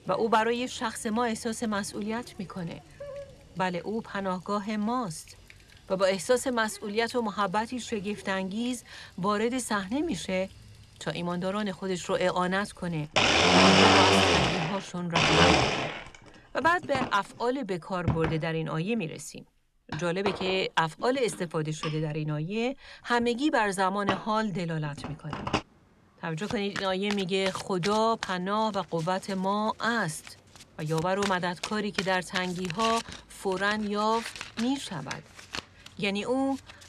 و او برای شخص ما احساس مسئولیت میکنه. بله او پناهگاه ماست و با احساس مسئولیت و محبتی شگفتانگیز وارد صحنه میشه تا ایمانداران خودش رو اعانت کنه و آنها رو از تنگیهاشون رهایی بده. و بعد به افعال بکار برده در این آیه می رسیم جالبه که افعال استفاده شده در این آیه همگی بر زمان حال دلالت میکنن توجه کنید این آیه میگه خدا پناه و قوت ما است و یاور و مددکاری که در تنگی ها فوراً یافت می شود. یعنی او